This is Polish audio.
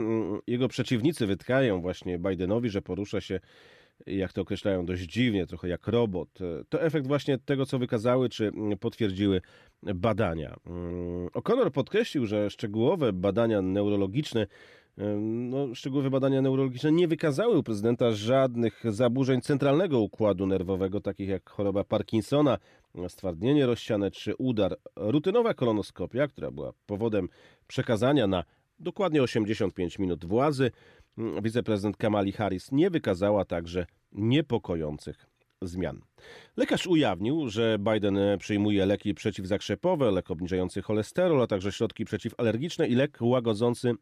jego przeciwnicy wytkają właśnie Bidenowi, że porusza się jak to określają dość dziwnie, trochę jak robot. To efekt właśnie tego, co wykazały czy potwierdziły badania. O'Connor podkreślił, że szczegółowe badania neurologiczne no, Szczegółowe badania neurologiczne nie wykazały u prezydenta żadnych zaburzeń centralnego układu nerwowego, takich jak choroba Parkinsona, stwardnienie rozsiane czy udar. Rutynowa kolonoskopia, która była powodem przekazania na dokładnie 85 minut władzy, wiceprezydent Kamali Harris nie wykazała także niepokojących. Zmian. Lekarz ujawnił, że Biden przyjmuje leki przeciwzakrzepowe, lek obniżający cholesterol, a także środki przeciwalergiczne i lek łagodzący